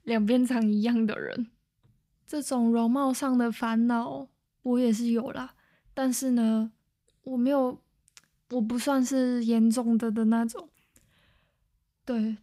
两边长一样的人。这种容貌上的烦恼我也是有啦，但是呢，我没有，我不算是严重的的那种。对